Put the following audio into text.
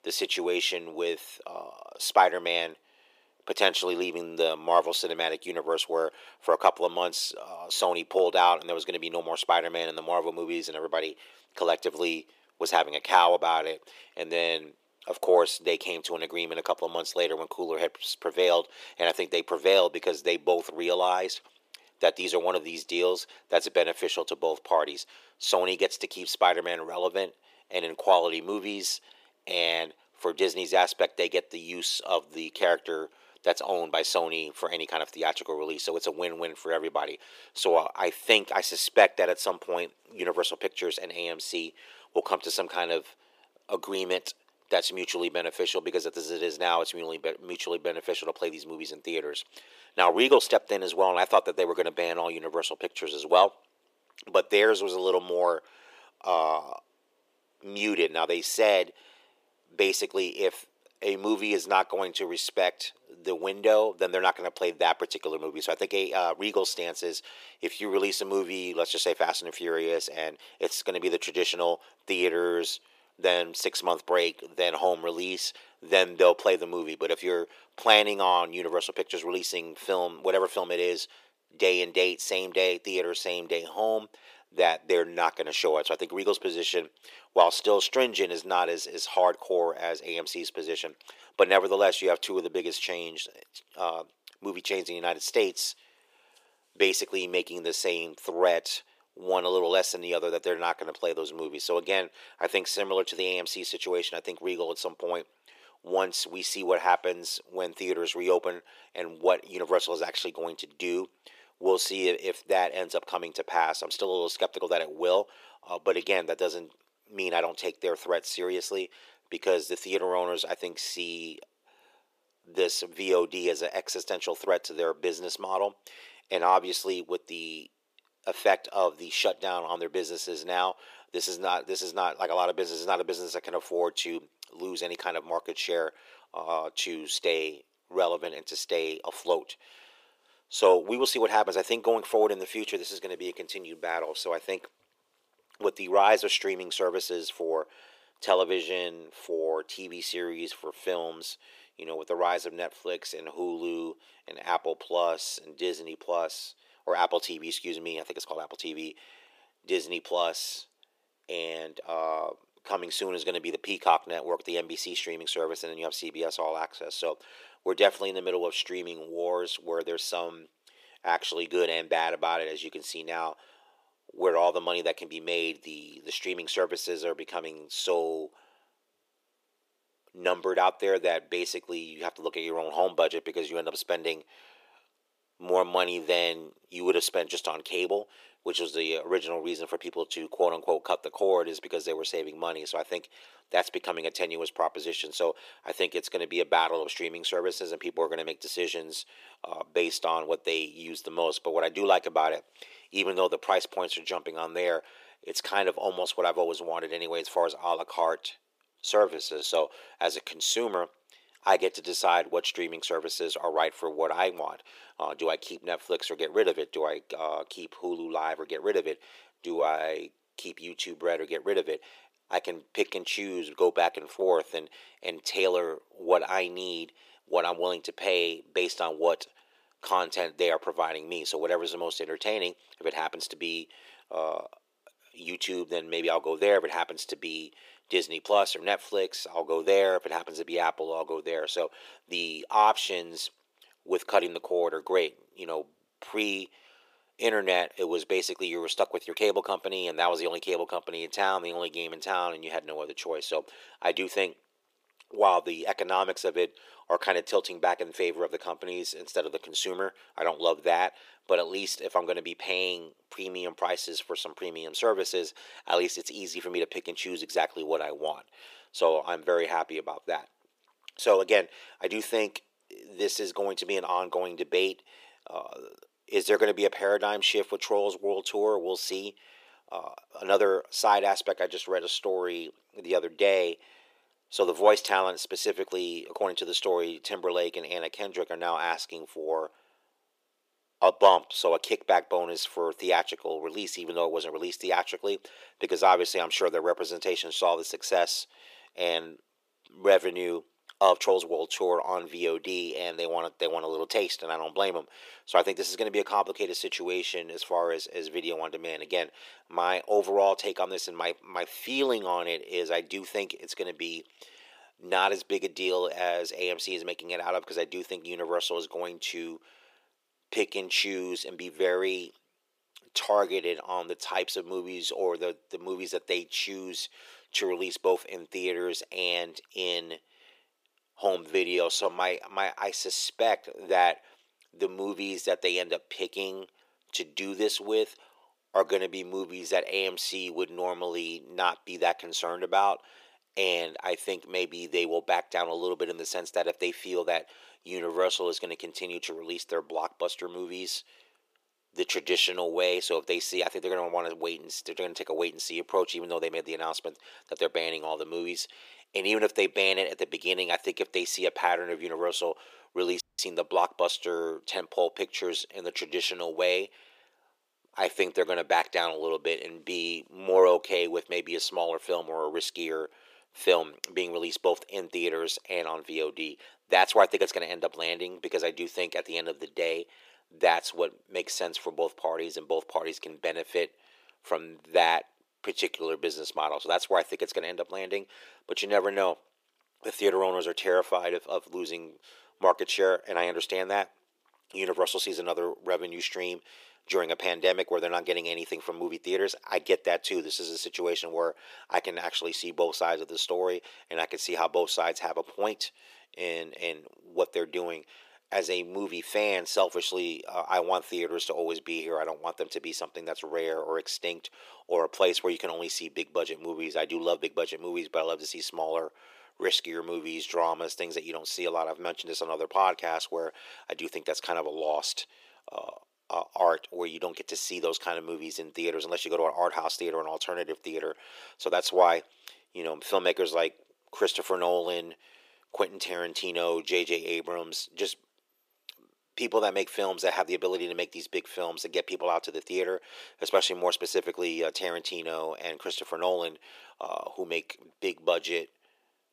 the situation with uh, Spider Man potentially leaving the Marvel Cinematic Universe, where for a couple of months uh, Sony pulled out and there was going to be no more Spider Man in the Marvel movies, and everybody collectively was having a cow about it, and then. Of course, they came to an agreement a couple of months later when cooler had prevailed, and I think they prevailed because they both realized that these are one of these deals that's beneficial to both parties. Sony gets to keep Spider-Man relevant and in quality movies, and for Disney's aspect, they get the use of the character that's owned by Sony for any kind of theatrical release. So it's a win-win for everybody. So I think I suspect that at some point Universal Pictures and AMC will come to some kind of agreement. That's mutually beneficial because as it is now, it's mutually mutually beneficial to play these movies in theaters. Now Regal stepped in as well, and I thought that they were going to ban all Universal pictures as well, but theirs was a little more uh, muted. Now they said, basically, if a movie is not going to respect the window, then they're not going to play that particular movie. So I think a uh, Regal stance is, if you release a movie, let's just say Fast and the Furious, and it's going to be the traditional theaters. Then six month break, then home release. Then they'll play the movie. But if you're planning on Universal Pictures releasing film, whatever film it is, day and date, same day theater, same day home, that they're not going to show it. So I think Regal's position, while still stringent, is not as as hardcore as AMC's position. But nevertheless, you have two of the biggest change uh, movie chains in the United States, basically making the same threat. One a little less than the other, that they're not going to play those movies. So, again, I think similar to the AMC situation, I think Regal at some point, once we see what happens when theaters reopen and what Universal is actually going to do, we'll see if that ends up coming to pass. I'm still a little skeptical that it will. Uh, but again, that doesn't mean I don't take their threat seriously because the theater owners, I think, see this VOD as an existential threat to their business model. And obviously, with the Effect of the shutdown on their businesses now. This is not. This is not like a lot of businesses. Not a business that can afford to lose any kind of market share uh, to stay relevant and to stay afloat. So we will see what happens. I think going forward in the future, this is going to be a continued battle. So I think with the rise of streaming services for television, for TV series, for films, you know, with the rise of Netflix and Hulu and Apple Plus and Disney Plus. Or Apple TV, excuse me. I think it's called Apple TV, Disney Plus, and uh, coming soon is going to be the Peacock Network, the NBC streaming service, and then you have CBS All Access. So we're definitely in the middle of streaming wars, where there's some actually good and bad about it, as you can see now, where all the money that can be made, the the streaming services are becoming so numbered out there that basically you have to look at your own home budget because you end up spending. More money than you would have spent just on cable, which was the original reason for people to quote unquote cut the cord, is because they were saving money. So I think that's becoming a tenuous proposition. So I think it's going to be a battle of streaming services, and people are going to make decisions uh, based on what they use the most. But what I do like about it, even though the price points are jumping on there, it's kind of almost what I've always wanted anyway, as far as a la carte services. So as a consumer, i get to decide what streaming services are right for what i want uh, do i keep netflix or get rid of it do i uh, keep hulu live or get rid of it do i keep youtube red or get rid of it i can pick and choose go back and forth and and tailor what i need what i'm willing to pay based on what content they are providing me so whatever is the most entertaining if it happens to be uh, youtube then maybe i'll go there if it happens to be Disney Plus or Netflix, I'll go there. If it happens to be Apple, I'll go there. So the options with cutting the cord are great. You know, pre internet, it was basically you were stuck with your cable company, and that was the only cable company in town, the only game in town, and you had no other choice. So I do think while the economics of it are kind of tilting back in favor of the companies instead of the consumer, I don't love that. But at least if I'm going to be paying premium prices for some premium services, at least it's easy for me to pick and choose exactly what I want. So I'm very happy about that. So again, I do think this is going to be an ongoing debate. Uh, is there going to be a paradigm shift with Trolls World Tour? We'll see. Uh, another side aspect, I just read a story the other day. So the voice talent, specifically, according to the story, Timberlake and Anna Kendrick are now asking for. A bump, so a kickback bonus for theatrical release, even though it wasn't released theatrically, because obviously I'm sure their representation saw the success and revenue of Trolls World Tour on VOD, and they want they want a little taste, and I don't blame them. So I think this is going to be a complicated situation as far as as video on demand. Again, my overall take on this and my my feeling on it is I do think it's going to be not as big a deal as AMC is making it out of, because I do think Universal is going to pick and choose and be very targeted on the types of movies or the, the movies that they choose to release both in theaters and in home video. So my my I suspect that the movies that they end up picking to do this with are gonna be movies that AMC would normally not be that concerned about. And I think maybe they will back down a little bit in the sense that if they feel that Universal is going to continue to release their blockbuster movies the traditional way. So if they see, I think they're going to want to wait and they're going to take a wait and see approach. Even though they made the announcement that they're banning all the movies, and even if they ban it at the beginning, I think if they see a pattern of Universal releasing the blockbuster tentpole pictures in the traditional way, I think they're going to back down a little bit and be more okay with maybe a smaller film or a riskier film being released both in theaters and on VOD. That's where I think it's going to end up landing because I do think at the end of the day, that's what makes sense for both parties, and both parties can benefit from that particular business model. So that's where I think it's going to end up landing. But you never know. The theater owners are terrified of, of losing market share, and I understand that. Universal sees another revenue stream during a pandemic where they're not getting anything from movie theaters. I get that too. This is a situation where I can actually see both sides of the story, and I can see how both sides have a point. And, and what they're doing, as a movie fan, selfishly, uh, I want theaters to always be here. I don't want them to be something that's rare or extinct, or a place where you can only see big budget movies. I do love big budget movies, but I love to see smaller, riskier movies, dramas, things that you don't see a lot. I've mentioned this on other podcasts where I do think that's kind of a lost uh, uh, art, where you don't get to see those kind of movies in theaters unless you go to an art house theater or an alternative theater. So that's why, you know, filmmakers like Christopher Nolan. Quentin Tarantino, J.J. Abrams, just people that make films that have the ability to make these big films to get people out to the theater, especially more specifically uh, Tarantino and Christopher Nolan, uh, who make big budget